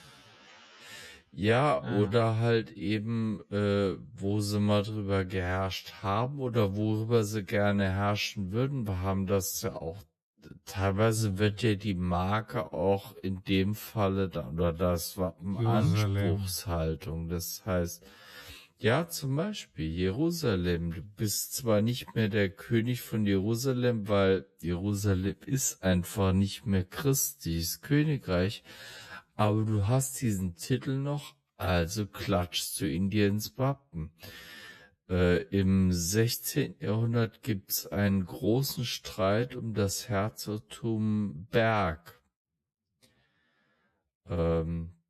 ja, oder halt eben, äh, wo sie mal darüber geherrscht haben oder worüber sie gerne herrschen würden. Wir haben das ja auch, teilweise wird ja die Marke auch in dem Falle, da, oder das war Anspruchshaltung. Das heißt, ja, zum Beispiel Jerusalem. Du bist zwar nicht mehr der König von Jerusalem, weil Jerusalem ist einfach nicht mehr christliches Königreich, aber du hast diesen Titel noch, also klatschst du ihn dir ins Wappen. Äh, Im 16. Jahrhundert gibt es einen großen Streit um das Herzogtum Berg.